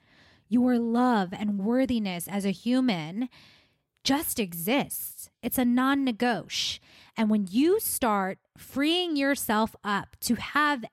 Your love and worthiness as a human just exists, it's a non negotiation. And when you start Freeing yourself up to have